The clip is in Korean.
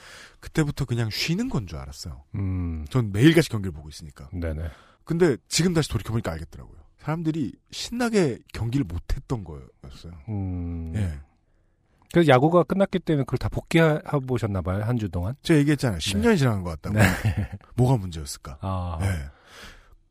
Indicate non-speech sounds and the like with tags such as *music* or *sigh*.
그때부터 그냥 쉬는 건줄 알았어요. 음. 전 매일같이 경기를 보고 있으니까. 네네. 근데 지금 다시 돌이켜보니까 알겠더라고요. 사람들이 신나게 경기를 못했던 거였어요. 음. 예. 그래서 야구가 끝났기 때문에 그걸 다 복귀하, 고보셨나봐요한주 동안? 제가 얘기했잖아요. 10년이 네. 지난 것 같다고. 네. *laughs* 뭐가 문제였을까? 아. 예.